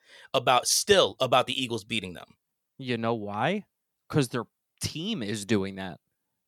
about still about the Eagles beating them. You know why? Because their team is doing that.